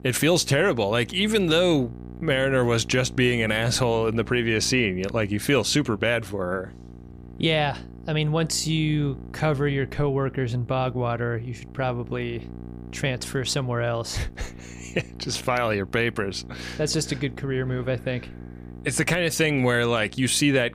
it feels terrible like even though mariner was just being an asshole in the previous scene like you feel super bad for her yeah I mean once you cover your coworkers in bog water you should probably transfer somewhere else. just file your papers. That's just a good career move I think. It's the kind of thing where like you see that